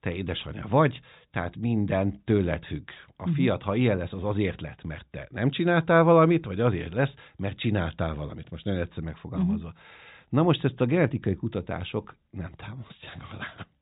Te édesanyja vagy, tehát minden tőled függ. A fiat, uh-huh. ha ilyen lesz, az azért lett, mert te nem csináltál valamit, vagy azért lesz, mert csináltál valamit. Most ne egyszer megfogalmazva. Uh-huh. Na most ezt a genetikai kutatások nem támasztják alá.